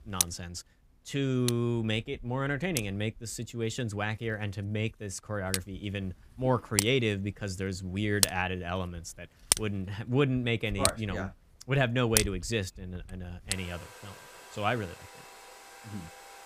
nonsense to make it more entertaining and make the situations wackier and to make this choreography even more creative because there's weird added elements that wouldn't wouldn't make any you know yeah. would have no way to exist in a, in a, any other film. So I really liked it. Mm-hmm